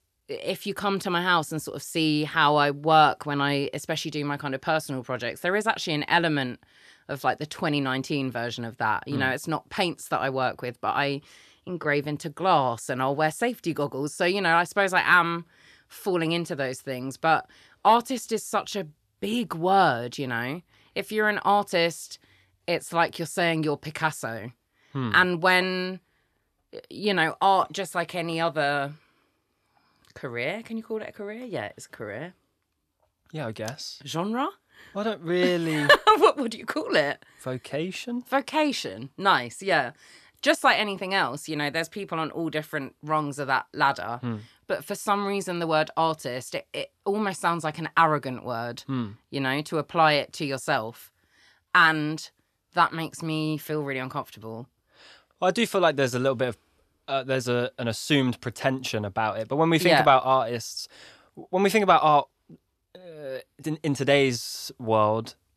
If you come to my house and sort of see how I work when I, especially do my kind of personal projects, there is actually an element of like the 2019 version of that. You mm. know, it's not paints that I work with, but I engrave into glass and I'll wear safety goggles. So, you know, I suppose I am falling into those things. But artist is such a big word, you know. If you're an artist, it's like you're saying you're Picasso. Mm. And when, you know, art, just like any other. Career, can you call it a career? Yeah, it's a career. Yeah, I guess. Genre? I don't really. What would you call it? Vocation? Vocation. Nice. Yeah. Just like anything else, you know, there's people on all different rungs of that ladder. Hmm. But for some reason, the word artist, it it almost sounds like an arrogant word, Hmm. you know, to apply it to yourself. And that makes me feel really uncomfortable. I do feel like there's a little bit of. Uh, there's a an assumed pretension about it, but when we think yeah. about artists, when we think about art uh, in, in today's world,